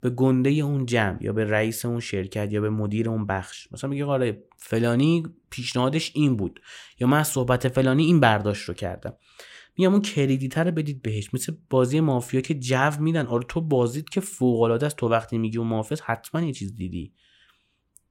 به گنده اون جمع یا به رئیس اون شرکت یا به مدیر اون بخش مثلا میگه آره قاله فلانی پیشنهادش این بود یا من صحبت فلانی این برداشت رو کردم میام اون کریدیتر رو بدید بهش مثل بازی مافیا که جو میدن آره تو بازید که فوق العاده است تو وقتی میگی اون مافیا حتما یه چیز دیدی